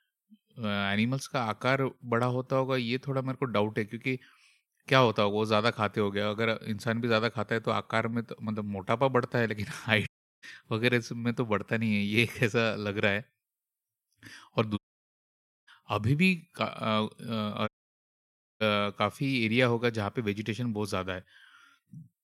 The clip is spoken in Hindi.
एनिमल्स का आकार बड़ा होता होगा ये थोड़ा मेरे को डाउट है क्योंकि क्या होता होगा वो ज्यादा खाते हो गया अगर इंसान भी ज्यादा खाता है तो आकार में तो मतलब मोटापा बढ़ता है लेकिन हाइट वगैरह वे, में तो बढ़ता नहीं है ये कैसा लग रहा है और दूसरा अभी भी अर्थ काफी एरिया होगा जहां पे वेजिटेशन बहुत ज्यादा है